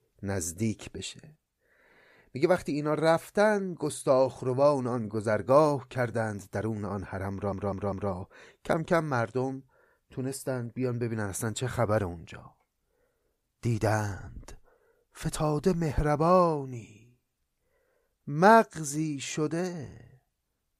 نزدیک بشه میگه وقتی اینا رفتن گستاخ آن گذرگاه کردند درون آن حرم را کم کم مردم تونستند بیان ببینن اصلا چه خبر اونجا دیدند فتاده مهربانی مغزی شده